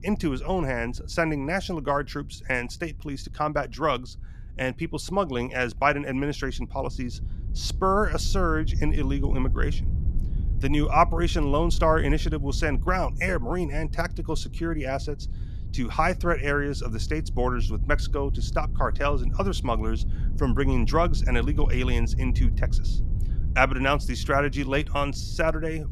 into his own hands sending national guard troops and state police to combat drugs and people smuggling as biden administration policies Spur a surge in illegal immigration. The new Operation Lone Star initiative will send ground, air, marine, and tactical security assets to high threat areas of the state's borders with Mexico to stop cartels and other smugglers from bringing drugs and illegal aliens into Texas. Abbott announced the strategy late on Saturday,